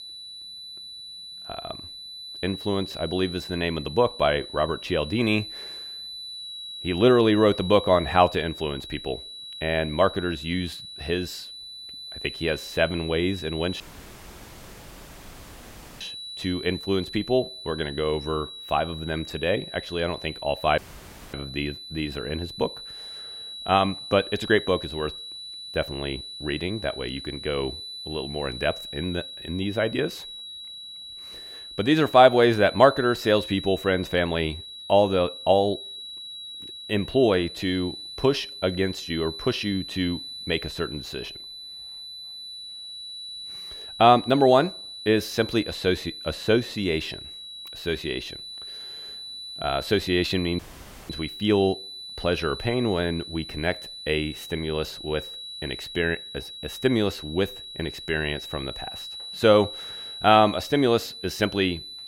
Influence. I believe is the name of the book by Robert Cialdini. He literally wrote the book on how to influence people, and marketers use his. I think he has seven ways in which to influence people. We're going to go over five of them today. Actually, I don't think all five of these these are in his book. Um, but it's a great book. It's worth. Definitely reading that way, you can go a little more in depth in the, in these ideas. But these are five ways that marketers, salespeople, friends, family, all the all employ to push against you or push you to make a certain decision. Um, number one is simply associ- association association. Uh, association means we feel pleasure or pain when we connect a stimulus with an experience, a stimulus with an experience from the past. So, um, a stimulus is simply